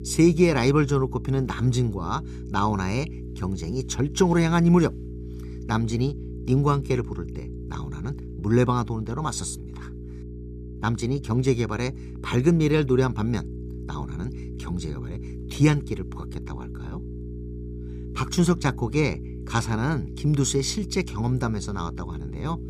세계의 라이벌 전으로 꼽히는 남진과 나훈아의 경쟁이 절정으로 향한 이 무렵 남진이 님과 함께를 부를 때 나훈아는 물레방아 도는 대로 맞섰습니다. 남진이 경제개발에 밝은 미래를 노래한 반면 나훈아는 경제개발에 뒤안길을 포각했다고 할까요? 박춘석 작곡의 가사는 김두수의 실제 경험담에서 나왔다고 하는데요.